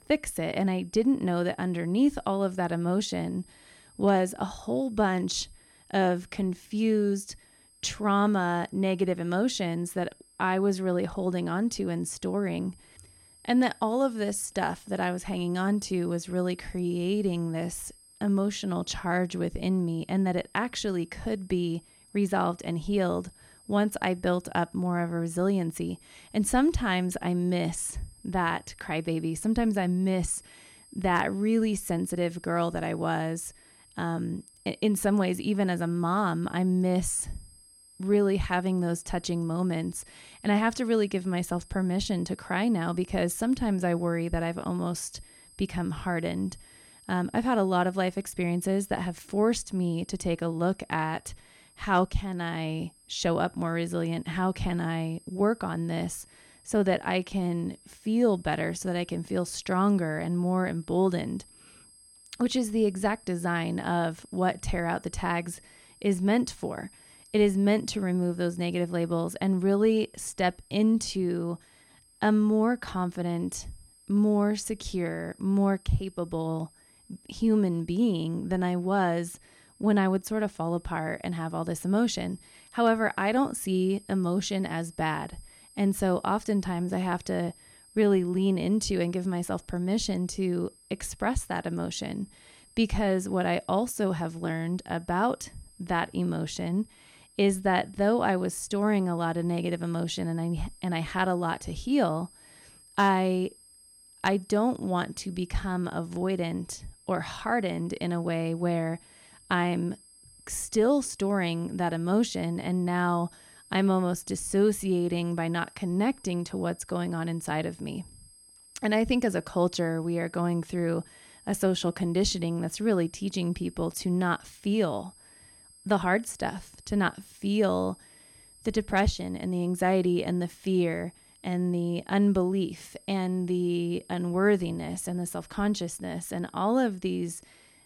fix it. And I didn't know that underneath all of that emotion was a whole bunch of confused, trauma, negative emotions that. I was really holding on to and storing, and that all of this stuff that I was hanging on to was really creating this emotional charge within me, and that it actually could be resolved and healed once I built up more of a resiliency. And sometimes I miss that crybaby. Sometimes I miss that really sensitive girl that I was. Um, in some ways, even as a mom, I miss. Really having those touching moments, and I have to really give myself permission to cry now because sometimes I worry that I've almost become hardened. Um, I've had a lot of life experiences that have forced me to take a look at how can I show up more resilient? How can I work on this so that I can feel better, so that I can feel stronger and more emboldened? Which is the exact design of what Tear Out the Tags is meant for. It is meant to remove those negative labels and really step into a more confident, more secure, more capable human being than I was when I would sort of fall apart and have all this emotion. However, I don't see emotion as bad. And so oftentimes I have to really lean into and give myself permission to express that emotion because what I also have learned about that emotion. Is that though I was storing a lot of negative emotion and I, and I had a lot to heal, I, I don't want to become avoidant or hardened in a way where I'm still storing that emotion and now I'm almost dissociating by not connecting to what's going on inside of me. And I think as a culture, we are going through a social conditioning that's really teaching people to not feel the hard stuff to not feel the depression and the anxiety and the fear and the unbelief and the unworthiness and the self-consciousness and all of these these